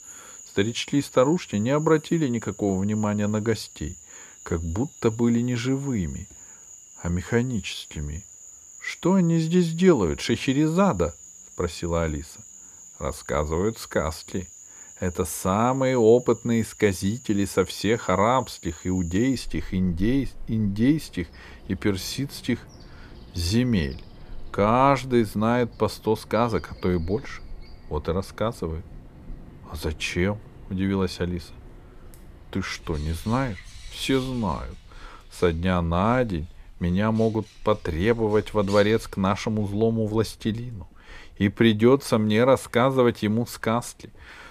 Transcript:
Старички и старушки не обратили никакого внимания на гостей, как будто были не живыми, а механическими. Что они здесь делают? Шахерезада? – спросила Алиса. Рассказывают сказки. Это самые опытные сказители со всех арабских иудейских, индейских, индейских и персидских земель. Каждый знает по сто сказок, а то и больше. Вот и рассказывают. А зачем? — удивилась Алиса. — Ты что, не знаешь? — Все знают. Со дня на день меня могут потребовать во дворец к нашему злому властелину. И придется мне рассказывать ему сказки.